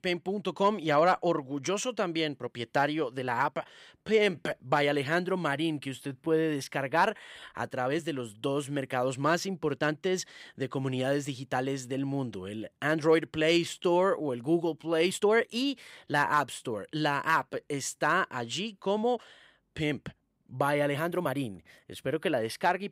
y ahora orgulloso también propietario de la app Pimp by Alejandro Marín, que usted puede descargar a través de los dos mercados más importantes de comunidades digitales del mundo: el Android Play Store o el Google Play Store y la App Store. La app está allí como Pimp by Alejandro Marín. Espero que la descargue y